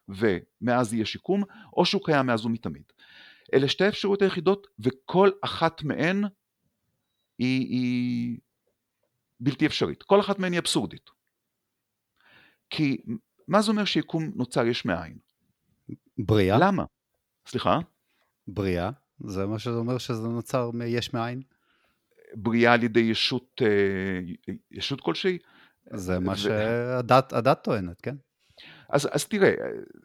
ומאז יהיה שיקום או שהוא קיים מאז ומתמיד. אלה שתי אפשרויות היחידות וכל אחת מהן היא, היא בלתי אפשרית. כל אחת מהן היא אבסורדית. כי מה זה אומר שיקום נוצר יש מאין? בריאה. למה? סליחה? בריאה. זה מה שזה אומר שזה נוצר יש מאין? בריאה על ידי ישות, ישות כלשהי. זה ו... מה שהדת טוענת, כן? אז, אז תראה,